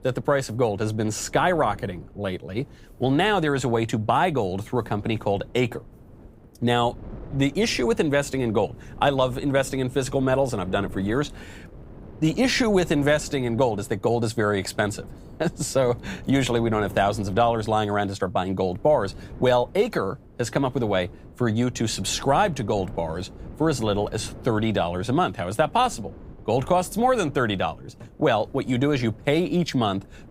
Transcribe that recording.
that the price of gold has been skyrocketing lately. Well, now there is a way to buy gold through a company called Acre. Now, the issue with investing in gold, I love investing in physical metals and I've done it for years. The issue with investing in gold is that gold is very expensive. so usually we don't have thousands of dollars lying around to start buying gold bars. Well, Acre, has come up with a way for you to subscribe to Gold Bars for as little as $30 a month. How is that possible? Gold costs more than $30. Well, what you do is you pay each month.